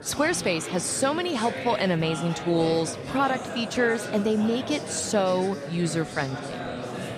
Squarespace has so many helpful and amazing tools, product features, and they make it so user friendly.